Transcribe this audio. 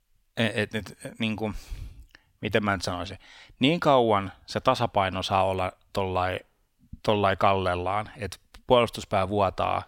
niinku, niinku, miten mä nyt sanoisin, niin kauan se tasapaino saa olla tollain tollai kallellaan, että puolustuspää vuotaa